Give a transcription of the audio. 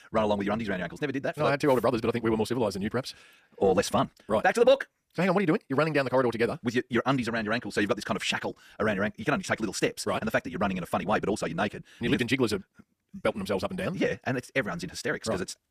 run along with your undies around your ankles. Never did that. No, that. I had two older brothers, but I think we were more civilised than you, perhaps, or less fun. Right. Back to the book. So hang on, what are you doing? You're running down the corridor together. With your, your undies around your ankles, so you've got this kind of shackle around your ankle. You can only take little steps. Right. And the fact that you're running in a funny way, but also you're naked. And you, you lived in can... jigglers are belting themselves up and down. Yeah. And it's everyone's in hysterics because right. it's